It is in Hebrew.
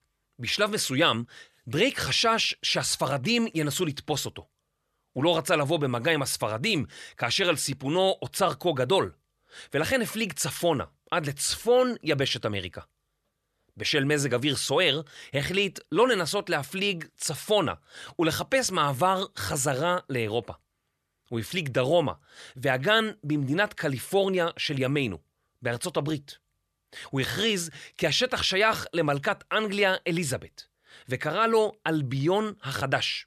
בשלב מסוים דרייק חשש שהספרדים ינסו לתפוס אותו. הוא לא רצה לבוא במגע עם הספרדים כאשר על סיפונו אוצר כה גדול. ולכן הפליג צפונה, עד לצפון יבשת אמריקה. בשל מזג אוויר סוער, החליט לא לנסות להפליג צפונה ולחפש מעבר חזרה לאירופה. הוא הפליג דרומה, והגן במדינת קליפורניה של ימינו, בארצות הברית. הוא הכריז כי השטח שייך למלכת אנגליה, אליזבת, וקרא לו אלביון החדש.